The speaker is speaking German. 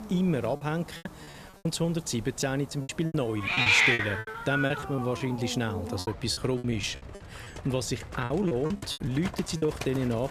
Immer abhängen und das 117 Zähne zum z.B. neu einstellen. Dann merkt man wahrscheinlich schnell, dass etwas krumm ist. Und was sich auch lohnt, lütet Sie doch diesen